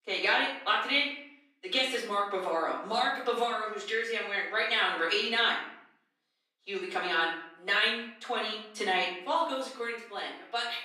Okay, got it? Locked it in? The guest is Mark Bavaro. Mark Bavaro, whose jersey I'm wearing right now, number 89. He will be coming on 9-20 tonight. If all goes according to plan. But